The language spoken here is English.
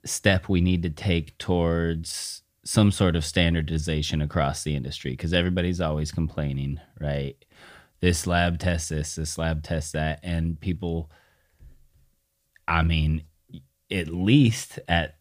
step we need to take towards some sort of standardization across the industry. Because everybody's always complaining, right? This lab tests this, this lab tests that. And people, I mean, at least at